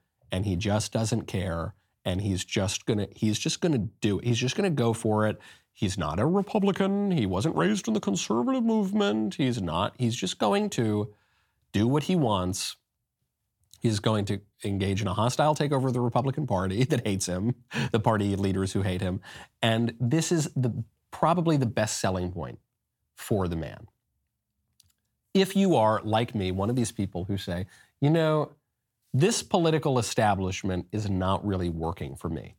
And he just doesn't care, and he's just gonna—he's just gonna do it. He's just gonna go for it. He's not a Republican. He wasn't raised in the conservative movement. He's not. He's just going to do what he wants. He's going to engage in a hostile takeover of the Republican Party that hates him, the party leaders who hate him. And this is the, probably the best-selling point for the man. If you are like me, one of these people who say, you know. This political establishment is not really working for me.